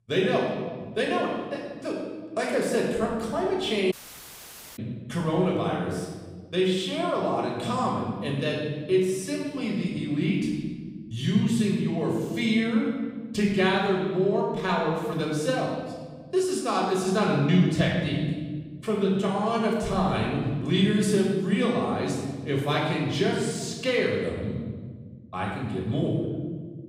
They know it. They know it. They, look, like I've said, cr- climate change Coronavirus, they share a lot in common, and that it's simply the elite using your fear to gather more power for themselves. This is, not, this is not a new technique. From the dawn of time, leaders have realized if I can just scare them, I can get more.